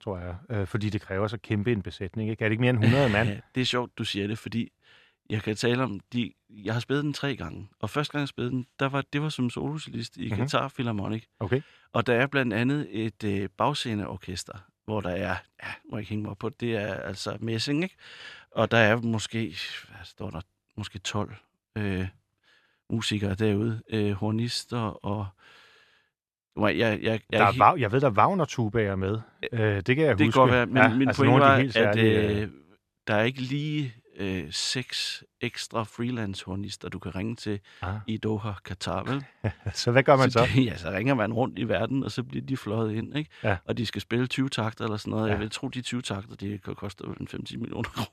tror jeg, øh, fordi det kræver så kæmpe en besætning, ikke? Er det ikke mere end 100 mand? Ja, det er sjovt, du siger det, fordi jeg kan tale om de jeg har spillet den tre gange. Og første gang jeg spillede den, der var det var som sololist i Qatar mm-hmm. Philharmonic. Okay. Og der er blandt andet et øh, bagsceneorkester, hvor der er ja, må jeg ikke hænge mig på det. er altså messing, ikke? Og der er måske, hvad står der måske 12 øh, musikere derude, øh, hornister og, og jeg jeg, jeg, jeg der er, jeg ved der Wagner tubager med. Æ, det kan jeg huske. Det går Men ja, min altså pointe var de at øh, der er ikke lige Øh, seks ekstra freelance hornister, du kan ringe til ah. i Doha, Katar, vel? Så hvad gør man så, de, så? Ja, så ringer man rundt i verden, og så bliver de fløjet ind, ikke? Ja. Og de skal spille 20 takter eller sådan noget. Ja. Jeg vil tro, de 20 takter, det kan koste en 5-10 millioner